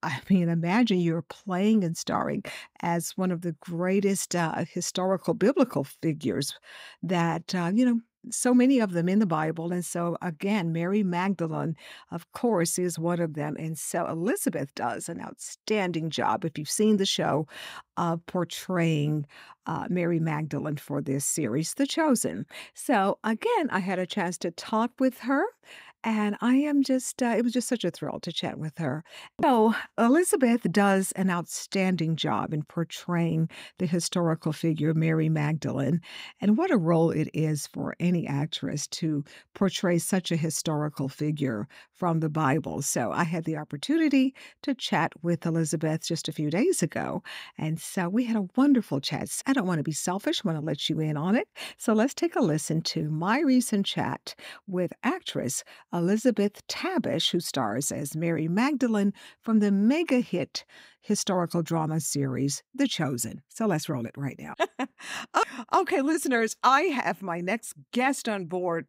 i mean imagine you're playing and starring as one of the greatest uh, historical biblical figures that uh, you know so many of them in the Bible. And so, again, Mary Magdalene, of course, is one of them. And so, Elizabeth does an outstanding job, if you've seen the show, of portraying uh, Mary Magdalene for this series, The Chosen. So, again, I had a chance to talk with her. And I am just, uh, it was just such a thrill to chat with her. So, Elizabeth does an outstanding job in portraying the historical figure Mary Magdalene. And what a role it is for any actress to portray such a historical figure from the Bible. So, I had the opportunity to chat with Elizabeth just a few days ago. And so, we had a wonderful chat. I don't want to be selfish, I want to let you in on it. So, let's take a listen to my recent chat with actress. Elizabeth Tabish, who stars as Mary Magdalene from the mega hit historical drama series, The Chosen. So let's roll it right now. okay, listeners, I have my next guest on board.